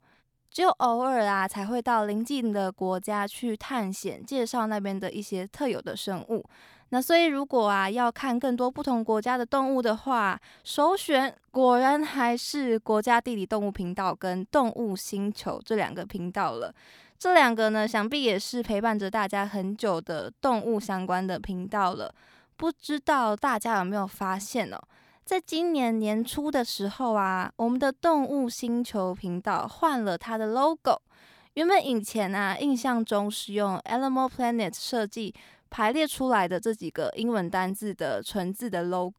，只有偶尔啊才会到邻近的国家去探险，介绍那边的一些特有的生物。那所以，如果啊要看更多不同国家的动物的话，首选果然还是国家地理动物频道跟动物星球这两个频道了。这两个呢，想必也是陪伴着大家很久的动物相关的频道了。不知道大家有没有发现哦，在今年年初的时候啊，我们的动物星球频道换了他的 logo，原本以前啊印象中使用 a l a m a Planet 设计。排列出来的这几个英文单字的纯字的